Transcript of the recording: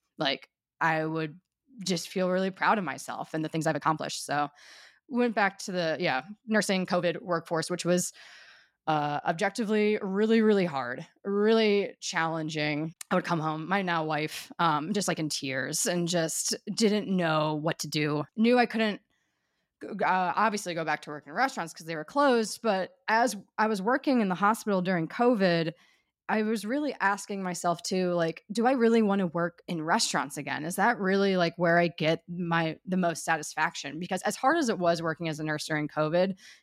like i would just feel really proud of myself and the things i've accomplished so went back to the yeah nursing covid workforce which was uh, objectively, really, really hard, really challenging. I would come home my now wife, um just like in tears and just didn't know what to do. knew I couldn't uh, obviously go back to work in restaurants because they were closed, but as I was working in the hospital during covid. I was really asking myself too like do I really want to work in restaurants again is that really like where I get my the most satisfaction because as hard as it was working as a nurse during covid